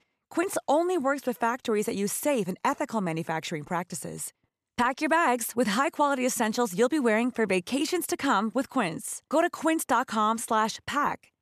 quince only works with factories that use safe and ethical manufacturing practices pack your bags with high quality essentials you'll be wearing for vacations to come with quince go to quince.com pack